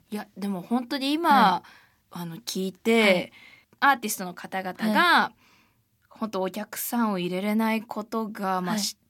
うん、いやでも本当に今、はい、あの聞いて、はい、アーティストの方々が、はい、本当お客さんを入れれないことがつ